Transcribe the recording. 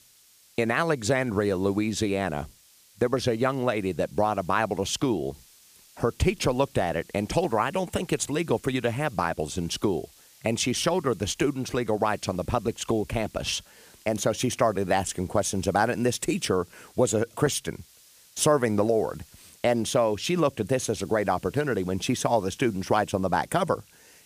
in alexandria louisiana there was a young lady that brought a Bible to school. Her teacher looked at it and told her, I don't think it's legal for you to have Bibles in school. And she showed her the students' legal rights on the public school campus. And so she started asking questions about it. And this teacher was a Christian serving the Lord. And so she looked at this as a great opportunity when she saw the students' rights on the back cover.